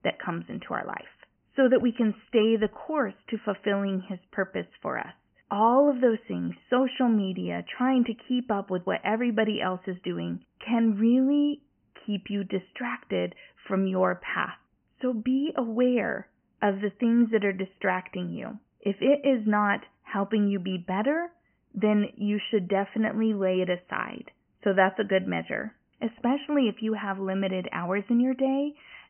that comes into our life so that we can stay the course to fulfilling His purpose for us. All of those things, social media, trying to keep up with what everybody else is doing can really keep you distracted from your path. So be aware of the things that are distracting you. If it is not helping you be better, then you should definitely lay it aside. So that's a good measure. Especially if you have limited hours in your day,